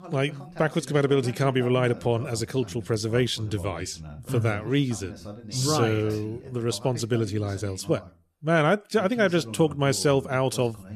like backwards compatibility can't be relied upon as a cultural preservation device for mm-hmm. that reason right. so the responsibility lies elsewhere man i, I think i've just talked myself out of